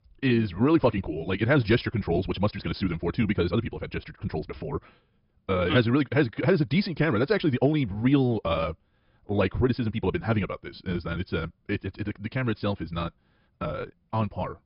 is really fucking cool. Like, it has gesture controls, which Mustard's gonna sue them for too, because other people have had gesture controls before. Uh, it has a really has has a decent camera. That's actually the only real. uh like criticism people have been having about this is that it's a uh, it's it, it, the camera itself is not uh on par